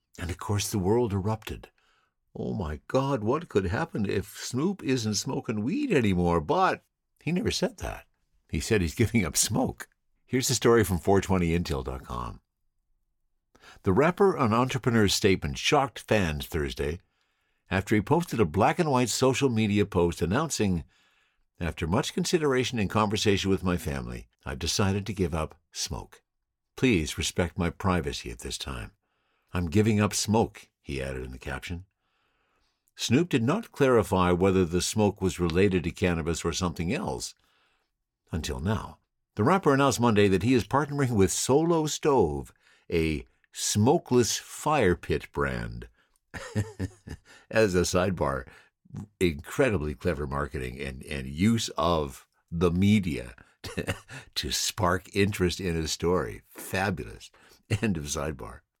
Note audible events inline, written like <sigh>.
and of course the world erupted oh my god what could happen if snoop isn't smoking weed anymore but he never said that he said he's giving up smoke here's the story from 420intel.com the rapper on entrepreneur's statement shocked fans thursday after he posted a black and white social media post announcing after much consideration and conversation with my family i've decided to give up smoke. Please respect my privacy at this time. I'm giving up smoke, he added in the caption. Snoop did not clarify whether the smoke was related to cannabis or something else until now. The rapper announced Monday that he is partnering with Solo Stove, a smokeless fire pit brand. <laughs> As a sidebar, incredibly clever marketing and, and use of the media. <laughs> to spark interest in a story, fabulous. End of sidebar.